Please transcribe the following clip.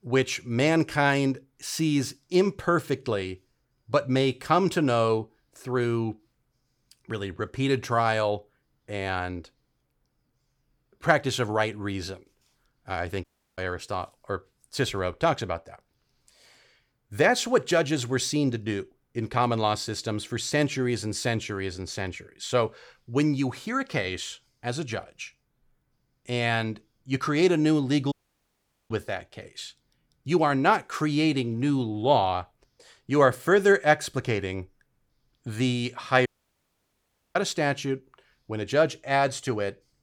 which mankind sees imperfectly but may come to know through really repeated trial and practice of right reason i think aristotle or cicero talks about that that's what judges were seen to do in common law systems for centuries and centuries and centuries so when you hear a case as a judge and you create a new legal with that case you are not creating new law you are further explicating the higher a statute. When a judge adds to it,